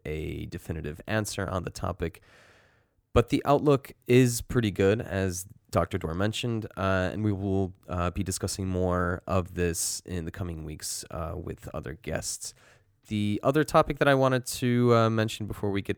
a definitive answer on the topic. But the outlook is pretty good as. Dr. Dorr mentioned, uh, and we will uh, be discussing more of this in the coming weeks uh, with other guests. The other topic that I wanted to uh, mention before we